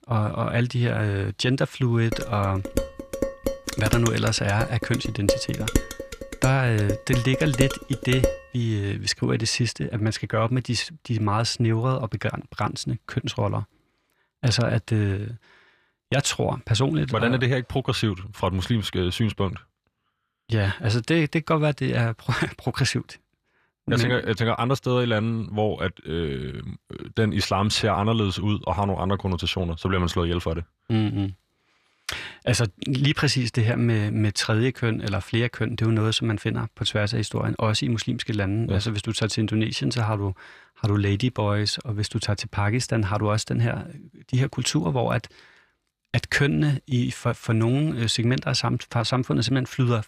og, og alle de her øh, genderfluid og hvad der nu ellers er af kønsidentiteter, så øh, det ligger lidt i det, vi, øh, vi skriver i det sidste, at man skal gøre op med de, de meget snævrede og begrænsende kønsroller. Altså at øh, jeg tror personligt... Hvordan er det her ikke progressivt fra et muslimsk synspunkt? Ja, altså det, det kan godt være, at det er progressivt. Men... Jeg, tænker, jeg tænker andre steder i landet, hvor at, øh, den islam ser anderledes ud og har nogle andre konnotationer, så bliver man slået ihjel for det. Mm-hmm. Altså lige præcis det her med, med tredje køn eller flere køn, det er jo noget, som man finder på tværs af historien, også i muslimske lande. Ja. Altså hvis du tager til Indonesien, så har du har du ladyboys, og hvis du tager til Pakistan, har du også den her, de her kulturer, hvor at, at kønnene for, for nogle segmenter af samfundet simpelthen flyder,